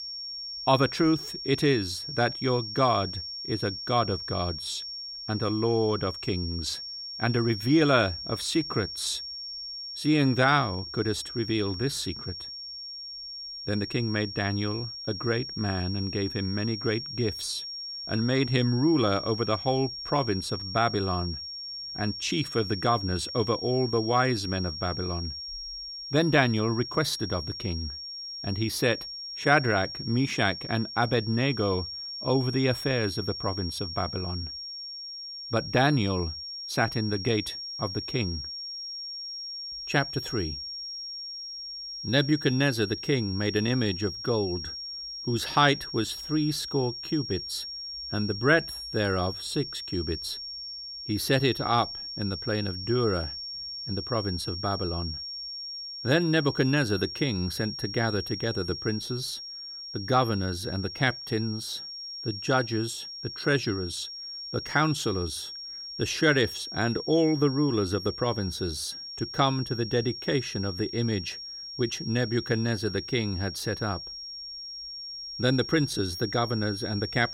Of a truth it is that your God is a God of gods, and a Lord of kings, and a revealer of secrets. Seeing thou couldest reveal this secret, then the king made Daniel a great man, and gave him many great gifts, and made him ruler over the whole province of Babylon, and chief of the governors over all the wise men of Babylon. Then Daniel requested of the king, and he set Shadrach, Meshach, and Abednego over the affairs of the province of Babylon. But Daniel sat in the gate of the king. Chapter 3 Nebuchadnezzar the king made an image of gold, whose height was threescore cubits, and the breadth thereof six cubits. He set it up in the plain of Dura, in the province of Babylon. Then Nebuchadnezzar the king sent to gather together the princes, the governors, and the captains, the judges, the treasurers, the counsellors, the sheriffs, and all the rulers of the provinces, to come to the dedication of the image. Which Nebuchadnezzar the king had set up. Then the princes, the governors, and the